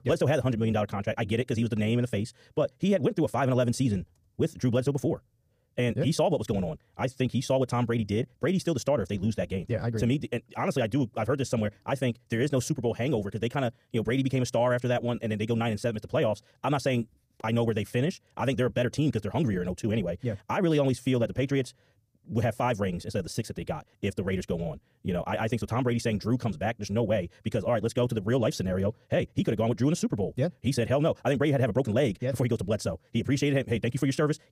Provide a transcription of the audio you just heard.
yeah. Bledsoe had a hundred million dollar contract. I get it because he was the name and the face. But he had went through a five and eleven season with Drew Bledsoe before, and yeah. he saw what was going on. I think he saw what Tom Brady did. Brady's still the starter if they lose that game. yeah, I agree To me the, and honestly, I do I've heard this somewhere. I think there is no Super Bowl hangover because they kind of you know Brady became a star after that one and then they go nine and seven missed the playoffs. I'm not saying I know where they finish. I think they're a better team because they're hungrier in 02 anyway. yeah. I really always feel that the Patriots would have five rings instead of the six that they got if the Raiders go on. You know, I, I think so. Tom Brady saying Drew comes back, there's no way because all right, let's go to the real life scenario. Hey, he could have gone with Drew in the Super Bowl. Yeah, he said, hell no. I think Brady had to have a broken leg yeah. before he goes to Bledsoe. He appreciated him. Hey, thank you for your service.